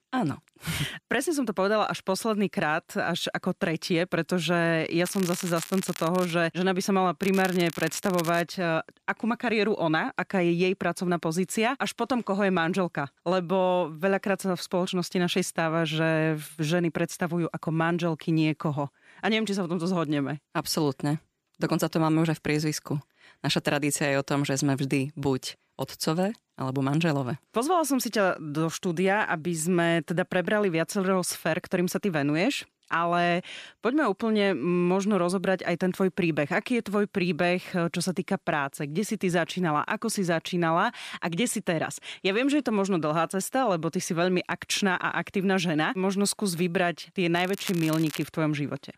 Áno. Presne som to povedala až posledný krát, až ako tretie, pretože ja som zase zastanca toho, že žena by sa mala primárne predstavovať, akú má kariéru ona, aká je jej pracovná pozícia, až potom koho je manželka. Lebo veľakrát sa v spoločnosti našej stáva, že ženy predstavujú ako manželky niekoho. A neviem, či sa v tomto zhodneme. Absolútne. Dokonca to máme už aj v priezvisku. Naša tradícia je o tom, že sme vždy buď otcové, alebo manželové. Pozvala som si ťa do štúdia, aby sme teda prebrali viacero sfér, ktorým sa ty venuješ ale poďme úplne možno rozobrať aj ten tvoj príbeh. Aký je tvoj príbeh, čo sa týka práce? Kde si ty začínala? Ako si začínala? A kde si teraz? Ja viem, že je to možno dlhá cesta, lebo ty si veľmi akčná a aktívna žena. Možno skús vybrať tie najväčšie milníky v tvojom živote.